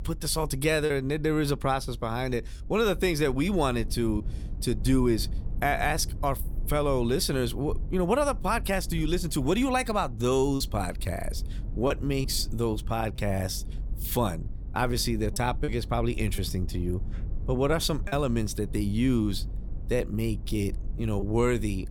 put this all together." And th- there is a process behind it. One of the things that we wanted to to do is a- ask our fellow listeners. what You know, what other podcasts do you listen to? What do you like about those podcasts? What makes those podcasts fun? Obviously, the topic is probably interesting to you. But what are some elements that they use that make it? you know worthy